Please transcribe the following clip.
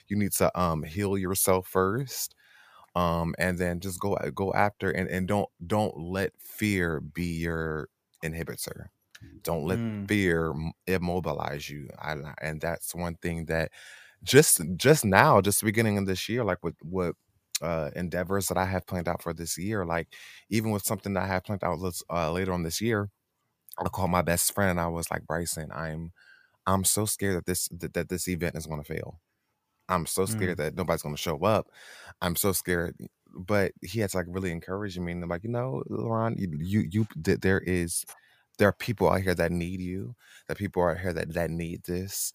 you need to um, heal yourself first um, and then just go go after and and don't don't let fear be your inhibitor don't let mm. fear immobilize you I, and that's one thing that just just now just the beginning of this year like with what uh endeavors that i have planned out for this year like even with something that i have planned out this, uh, later on this year i called my best friend and i was like bryson i'm i'm so scared that this that, that this event is gonna fail i'm so scared mm. that nobody's gonna show up i'm so scared but he had to, like really encouraging me and i'm like you know lauren you, you you there is there are people out here that need you there are people out here that, that need this